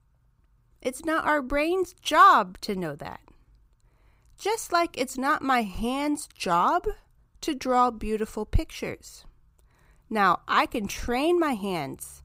It's not our brain's job to know that. Just like it's not my hand's job. To draw beautiful pictures. Now, I can train my hands